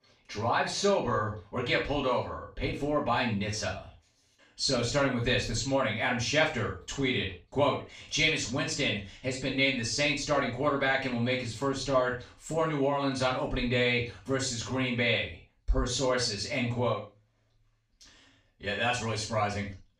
Drive sober or get pulled over. Paid for by NHTSA. So, starting with this this morning, Adam Schefter tweeted, quote, Jameis Winston has been named the Saints starting quarterback and will make his first start for New Orleans on opening day versus Green Bay, per sources, end quote. Yeah, that's really surprising.